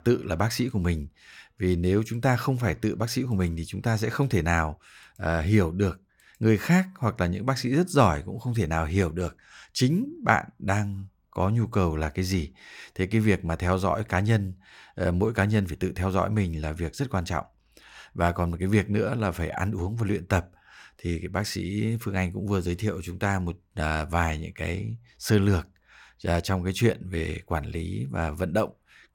tự là bác sĩ của mình vì nếu chúng ta không phải tự bác sĩ của mình thì chúng ta sẽ không thể nào uh, hiểu được người khác hoặc là những bác sĩ rất giỏi cũng không thể nào hiểu được chính bạn đang có nhu cầu là cái gì thế cái việc mà theo dõi cá nhân uh, mỗi cá nhân phải tự theo dõi mình là việc rất quan trọng và còn một cái việc nữa là phải ăn uống và luyện tập thì cái bác sĩ Phương Anh cũng vừa giới thiệu chúng ta một uh, vài những cái sơ lược trong cái chuyện về quản lý và vận động